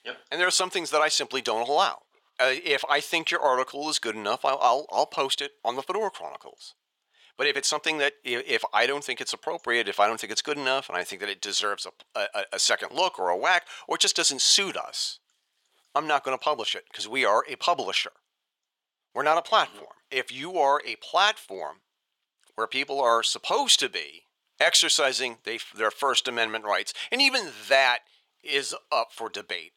And there are some things that I simply don't allow. Uh, if I think your article is good enough, I'll, I'll, I'll post it on the Fedora Chronicles. But if it's something that, if I don't think it's appropriate, if I don't think it's good enough, and I think that it deserves a, a, a second look or a whack, or it just doesn't suit us, I'm not going to publish it because we are a publisher. We're not a platform. If you are a platform where people are supposed to be exercising they, their First Amendment rights, and even that is up for debate